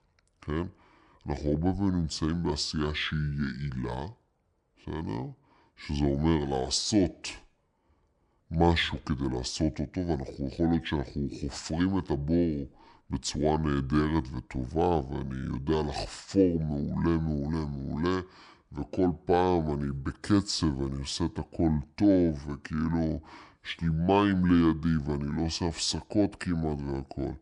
כן? אנחנו הרבה פעמים נמצאים בעשייה שהיא יעיל משהו כדי לעשות אותו, ואנחנו, יכול להיות שאנחנו חופרים את הבור בצורה נהדרת וטובה, ואני יודע לחפור מעולה, מעולה, מעולה, וכל פעם אני בקצב, אני עושה את הכל טוב, וכאילו, יש לי מים לידי, ואני לא עושה הפסקות כמעט והכל.